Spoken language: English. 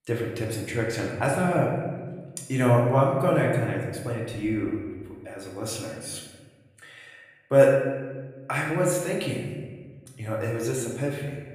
different tips and tricks and i thought you know well i'm going to kind of explain it to you as a listeners but i was thinking you know it was this epiphany